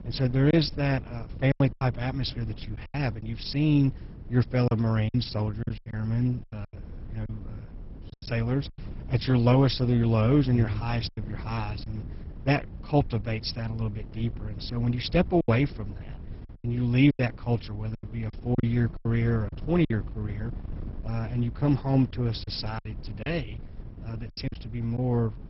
And so there is that uh, family type atmosphere that you have, and you've seen your fellow Marines, soldiers, airmen, uh, you know, uh, sailors, at your lowest of your lows and your mm-hmm. highest of your highs, and that cultivates that a little bit deeper. And so when you step away from that and you leave that culture, whether it be a four-year career or a twenty-year career, uh, and you come home to a society today uh, that seems to be more uh,